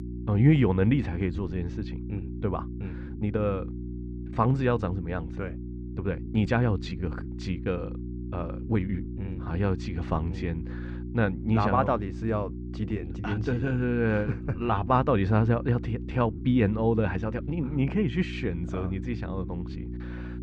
嗯，因为有能力才可以做这件事情。嗯，对吧？嗯，你的。房子要长什么样子？对，对不对？你家要几个几个呃卫浴，嗯，好，要几个房间、嗯。那你想喇叭到底是要几点几点几、啊？对对对对，喇叭到底是他是要要挑挑 B N O 的，还是要挑？你你可以去选择你自己想要的东西。嗯